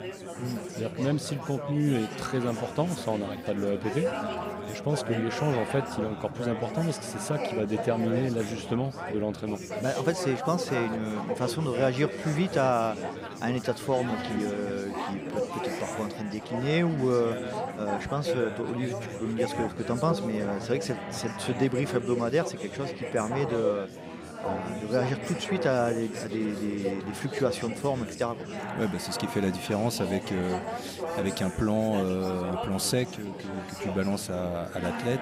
Mmh. C'est-à-dire que même si le contenu est très important, ça on n'arrête pas de le répéter, mais je pense que l'échange en fait, il est encore plus important parce que c'est ça qui va déterminer l'ajustement de l'entraînement. Bah, en fait, c'est, je pense que c'est une, une façon de réagir plus vite à, à un état de forme qui, euh, qui est peut-être parfois en train de décliner. Ou euh, je pense, toi, Olivier, tu peux me dire ce que, que tu en penses, mais euh, c'est vrai que cette, cette, ce débrief hebdomadaire c'est quelque chose qui permet de, euh, de réagir tout de suite à des, à des, des, des fluctuations de forme, etc. Quoi. Ouais, bah c'est ce qui fait la différence avec euh, avec un plan euh, un plan sec que, que tu balances à à